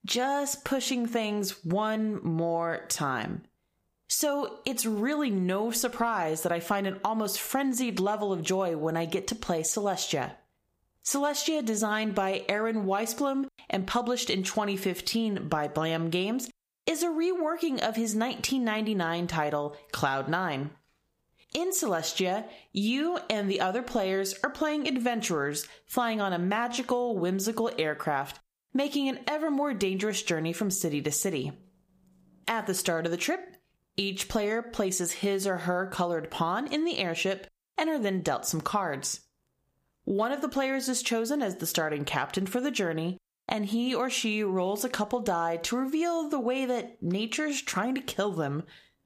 just pushing things one more time. So it's really no surprise that I find an almost frenzied level of joy when I get to play Celestia. Celestia, designed by Aaron Weisblum and published in 2015 by Blam Games, is a reworking of his 1999 title, Cloud Nine. In Celestia, you and the other players are playing adventurers flying on a magical, whimsical aircraft, making an ever more dangerous journey from city to city. At the start of the trip, each player places his or her colored pawn in the airship and are then dealt some cards. One of the players is chosen as the starting captain for the journey, and he or she rolls a couple die to reveal the way that nature's trying to kill them.